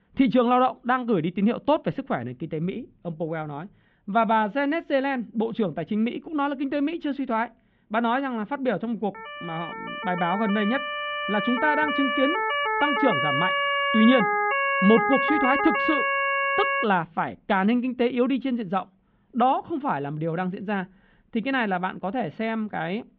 thị trường lao động đang gửi đi tín hiệu tốt về sức khỏe nền kinh tế Mỹ ông Powell nói và bà Janet Yellen Bộ trưởng Tài chính Mỹ cũng nói là kinh tế Mỹ chưa suy thoái bà nói rằng là phát biểu trong một cuộc mà bài báo gần đây nhất là chúng ta đang chứng kiến tăng trưởng giảm mạnh tuy nhiên một cuộc suy thoái thực sự tức là phải cả nền kinh tế yếu đi trên diện rộng đó không phải là một điều đang diễn ra thì cái này là bạn có thể xem cái